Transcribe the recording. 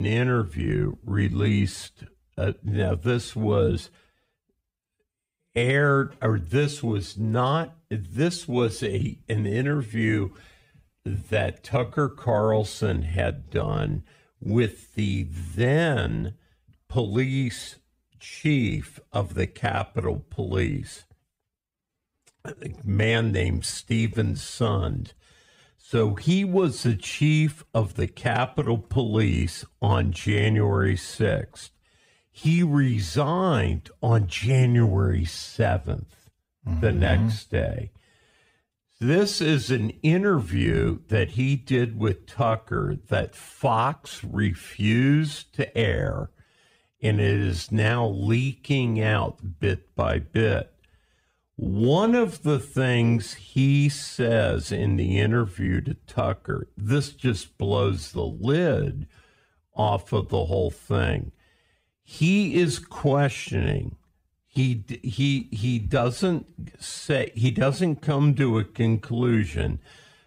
interview released. Uh, now this was. Aired, or this was not this was a an interview that Tucker Carlson had done with the then police chief of the Capitol police, a man named Stephen Sund. So he was the chief of the Capitol Police on January sixth. He resigned on January seventh mm-hmm. the next day. This is an interview that he did with Tucker that Fox refused to air and it is now leaking out bit by bit one of the things he says in the interview to tucker this just blows the lid off of the whole thing he is questioning he he he doesn't say he doesn't come to a conclusion